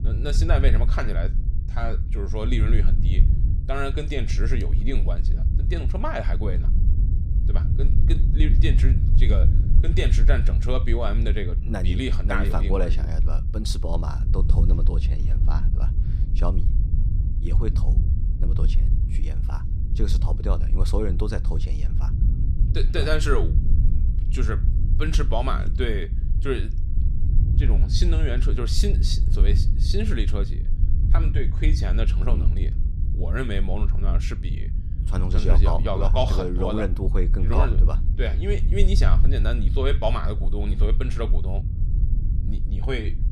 那那现在为什么看起来它就是说利润率很低？当然跟电池是有一定关系的，跟电动车卖的还贵呢，对吧？跟跟电电池这个跟电池占整车 BOM 的这个比例很大。但是反过来想一下，对吧？奔驰、宝马都投那么多钱研发，对吧？小米也会投那么多钱去研发，这个是逃不掉的，因为所有人都在投钱研发。对吧对，但是就是。奔驰、宝马对就是这种新能源车，就是新新所谓新势力车企，他们对亏钱的承受能力，我认为某种程度上是比传统车企要高、嗯、要高很多，容忍度会更高，对吧？对，因为因为你想，很简单，你作为宝马的股东，你作为奔驰的股东，你你会